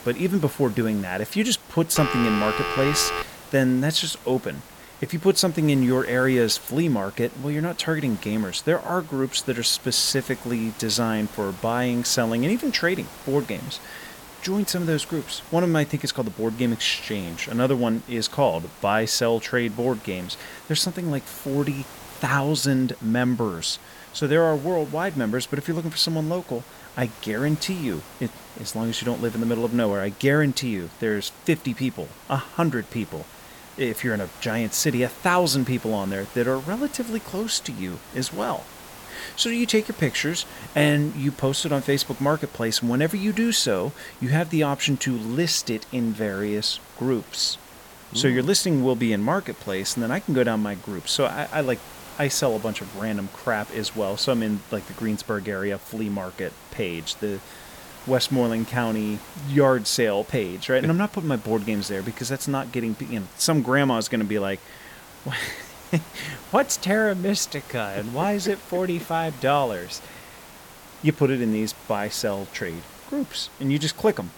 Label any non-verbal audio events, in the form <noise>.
but even before doing that, if you just put something in Marketplace, then that's just open. If you put something in your area's flea market, well, you're not targeting gamers. There are groups that are specifically designed for buying, selling, and even trading board games join some of those groups. One of them I think is called the Board Game Exchange. Another one is called Buy, Sell, Trade Board Games. There's something like 40,000 members. So there are worldwide members, but if you're looking for someone local, I guarantee you, it, as long as you don't live in the middle of nowhere, I guarantee you there's 50 people, 100 people. If you're in a giant city, a thousand people on there that are relatively close to you as well so you take your pictures and you post it on facebook marketplace and whenever you do so you have the option to list it in various groups Ooh. so your listing will be in marketplace and then i can go down my groups so I, I like i sell a bunch of random crap as well so i'm in like the greensburg area flea market page the westmoreland county yard sale page right <laughs> and i'm not putting my board games there because that's not getting you know some grandma's going to be like what? <laughs> What's Terra Mystica and why is it $45? <laughs> you put it in these buy, sell, trade groups and you just click them.